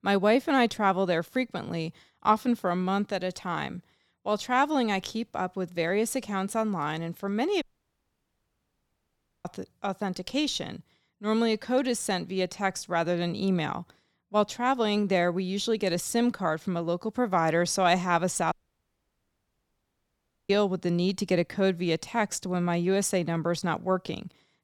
my wife and I travel there frequently, often for a month at a time. While traveling, I keep up with various accounts online. And for many of auth- authentication. Normally, a code is sent via text rather than email. While traveling there, we usually get a SIM card from a local provider, so I have a South deal with the need to get a code via text when my USA number is not working?